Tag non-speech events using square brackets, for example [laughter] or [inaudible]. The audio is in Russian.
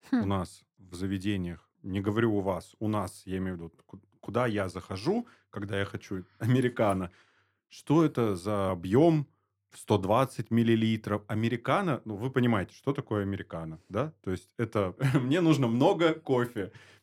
у нас в заведениях? Не говорю у вас, у нас, я имею в виду, куда я захожу, когда я хочу американо. Что это за объем в 120 миллилитров? Американо, ну, вы понимаете, что такое американо, да? То есть это [laughs] мне нужно много кофе.